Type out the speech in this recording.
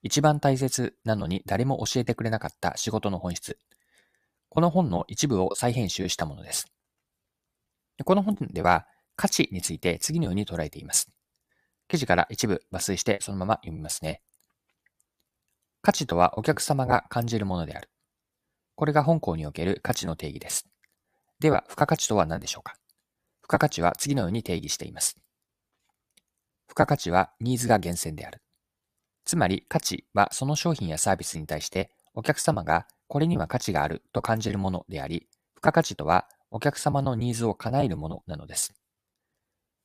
番大切なのに誰も教えてくれなかった仕事の本質。この本の一部を再編集したものです。この本では価値について次のように捉えています。記事から一部抜粋してそのまま読みますね。価値とはお客様が感じるものである。これが本校における価値の定義です。では、付加価値とは何でしょうか付加価値は次のように定義しています。付加価値はニーズが厳選である。つまり、価値はその商品やサービスに対してお客様がこれには価値があると感じるものであり、付加価値とはお客様のニーズを叶えるものなのです